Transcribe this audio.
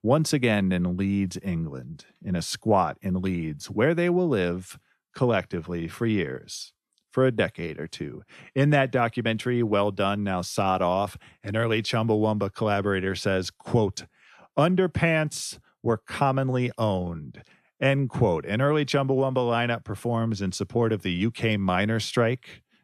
once again in Leeds, England in a squat in Leeds where they will live collectively for years. For a decade or two in that documentary well done now sawed off an early chumbawamba collaborator says quote underpants were commonly owned end quote an early chumbawamba lineup performs in support of the uk miner strike